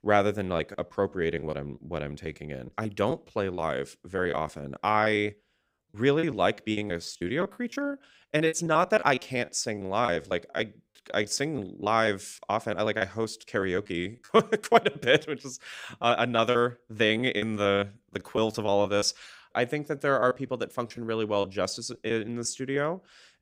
rather than like appropriating what i'm what i'm taking in i don't play live very often i really like being a studio creature and it's not that i can't sing live like i i sing live often i like i host karaoke quite a bit which is uh, another thing in the the quilt of all of this I think that there are people that function really well just as in the studio